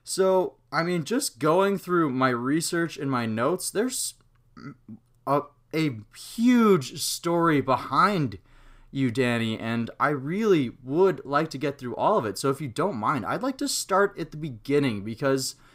So, I mean, just going through my research and my notes, there's a, a huge story behind you, Danny, and I really would like to get through all of it. So, if you don't mind, I'd like to start at the beginning because,